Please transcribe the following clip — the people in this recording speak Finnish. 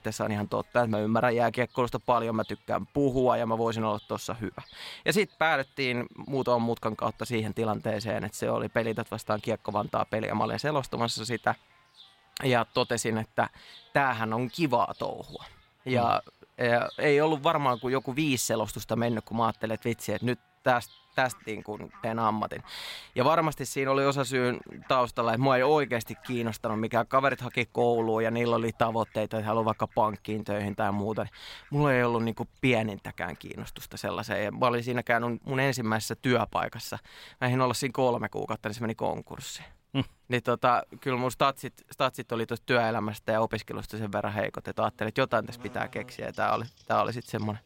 on ihan totta, että mä ymmärrän jääkiekkoista paljon, mä tykkään puhua ja mä voisin olla tuossa hyvä. Ja sitten päädyttiin muutaman mutkan kautta siihen tilanteeseen, että se oli pelitä vastaan kiekkovantaa peliä, selostamassa sitä. Ja totesin, että tämähän on kivaa touhua. Ja, mm. ja ei ollut varmaan kuin joku selostusta mennyt, kun mä ajattelin, että vitsi, että nyt tästä täst niin teen ammatin. Ja varmasti siinä oli osa syyn taustalla, että mua ei oikeasti kiinnostanut, mikä kaverit haki kouluun ja niillä oli tavoitteita, että haluaa vaikka pankkiin töihin tai muuta. Mulla ei ollut niin kuin pienintäkään kiinnostusta sellaiseen. Mä olin siinä käynyt mun ensimmäisessä työpaikassa. Mä en siinä kolme kuukautta, niin se meni konkurssiin. Mm. Niin tota, kyllä mun statsit, statsit oli tuosta työelämästä ja opiskelusta sen verran heikot, että ajattelin, että jotain tässä pitää keksiä ja tämä oli, oli sitten semmoinen